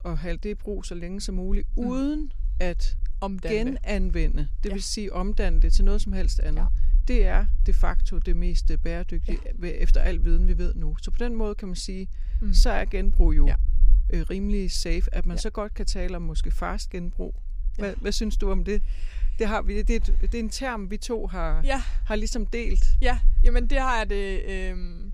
at have det i brug så længe som muligt, uden mm. at omdanne. genanvende, det yeah. vil sige omdanne det til noget som helst andet. Ja. Det er de facto det mest bæredygtige ja. efter al viden, vi ved nu. Så på den måde kan man sige, mm. så er genbrug jo ja. rimelig safe. At man ja. så godt kan tale om måske fast genbrug. Hva- ja. Hvad synes du om det? Det, har vi, det, er, det er en term, vi to har, ja. har ligesom delt. Ja, jamen det har er det.